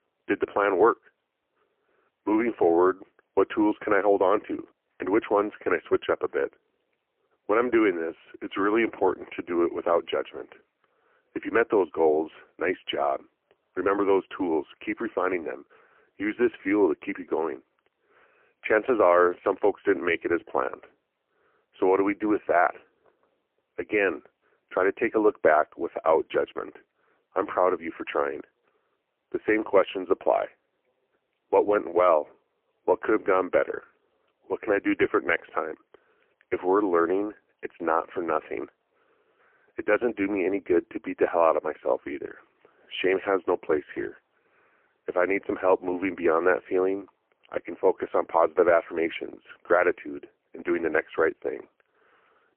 Did the plan work? Moving forward, what tools can I hold on to? And which ones can I switch up a bit? When I'm doing this, it's really important to do it without judgment. If you met those goals, nice job. Remember those tools, keep refining them. Use this fuel to keep you going. Chances are some folks didn't make it as planned. So, what do we do with that? Again, try to take a look back without judgment. I'm proud of you for trying. The same questions apply What went well? What could have gone better? What can I do different next time? If we're learning, it's not for nothing. It doesn't do me any good to beat the hell out of myself either. Shame has no place here. If I need some help moving beyond that feeling, I can focus on positive affirmations, gratitude, and doing the next right thing.